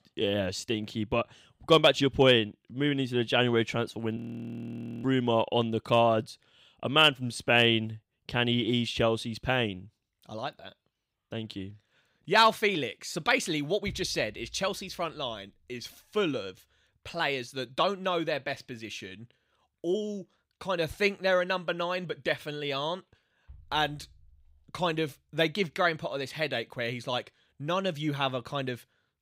yeah, stinky. But going back to your point, moving into the January transfer window, rumour on the cards. A man from Spain, can he ease Chelsea's pain? I like that. Thank you. Yao Felix. So basically what we've just said is Chelsea's front line is full of players that don't know their best position, all kind of think they're a number nine, but definitely aren't. And kind of, they give Graham Potter this headache where he's like, none of you have a kind of